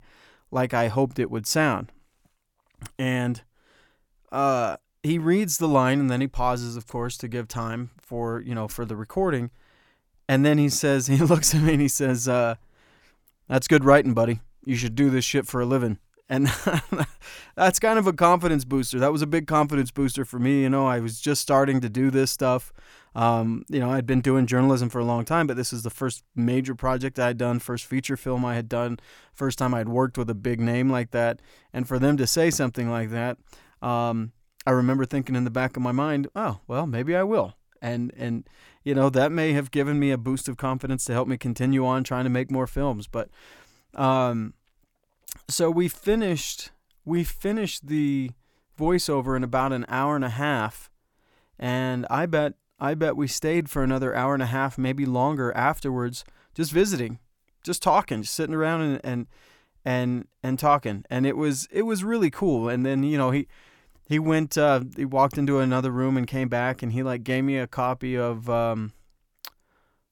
like I hoped it would sound. And uh, he reads the line, and then he pauses, of course, to give time for you know for the recording. And then he says, he looks at me, and he says, uh, "That's good writing, buddy." you should do this shit for a living. And that's kind of a confidence booster. That was a big confidence booster for me. You know, I was just starting to do this stuff. Um, you know, I'd been doing journalism for a long time, but this is the first major project I'd done. First feature film I had done. First time I'd worked with a big name like that. And for them to say something like that, um, I remember thinking in the back of my mind, Oh, well, maybe I will. And, and you know, that may have given me a boost of confidence to help me continue on trying to make more films. But, um so we finished we finished the voiceover in about an hour and a half and I bet I bet we stayed for another hour and a half maybe longer afterwards just visiting just talking just sitting around and and and, and talking and it was it was really cool and then you know he he went uh he walked into another room and came back and he like gave me a copy of um